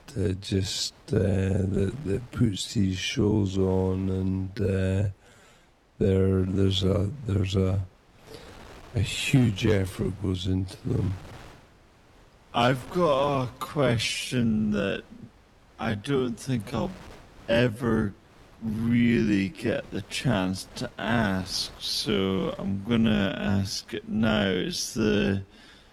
uh, just uh, that, that puts these shows on, and uh, there there's a there's a, a huge effort goes into them. I've got a question that I don't think I'll. Ever really get the chance to ask. So I'm gonna ask it now. Is the